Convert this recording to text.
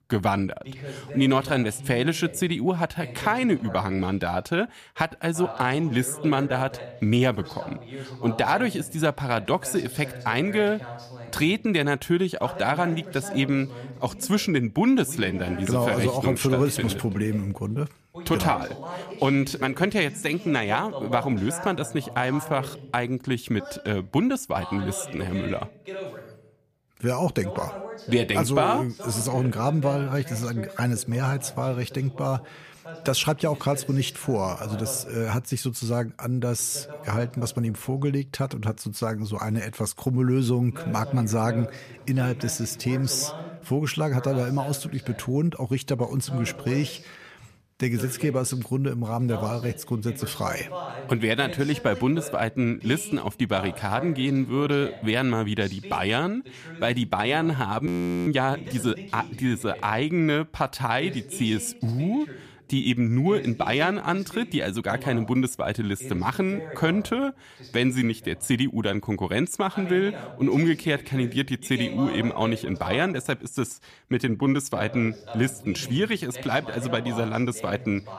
gewandert. Und die nordrhein-westfälische CDU hatte keine Überhangmandate, hat also ein Listenmandat mehr bekommen. Und dadurch ist dieser paradoxe Effekt eingetreten, der natürlich auch daran liegt, dass eben auch zwischen den Bundesländern diese genau, Verrechnung Also auch ein Föderismusproblem im Grunde. Total. Genau. Und man könnte ja jetzt denken: Na ja, warum löst man das nicht einfach eigentlich mit äh, bundesweiten Listen, Herr Müller? Wäre auch denkbar. Wäre denkbar. Also es ist auch ein Grabenwahlrecht. Es ist ein reines Mehrheitswahlrecht, denkbar. Das schreibt ja auch Karlsruhe nicht vor. Also das äh, hat sich sozusagen anders gehalten, was man ihm vorgelegt hat und hat sozusagen so eine etwas krumme Lösung, mag man sagen, innerhalb des Systems vorgeschlagen. Hat aber immer ausdrücklich betont, auch Richter bei uns im Gespräch. Der Gesetzgeber ist im Grunde im Rahmen der Wahlrechtsgrundsätze frei. Und wer natürlich bei bundesweiten Listen auf die Barrikaden gehen würde, wären mal wieder die Bayern, weil die Bayern haben ja diese, diese eigene Partei, die CSU, die eben nur in Bayern antritt, die also gar keine bundesweite Liste machen könnte, wenn sie nicht der CDU dann Konkurrenz machen will. Und umgekehrt kandidiert die CDU eben auch nicht in Bayern. Deshalb ist es mit den bundesweiten Listen schwierig. Es bleibt also bei dieser landesweiten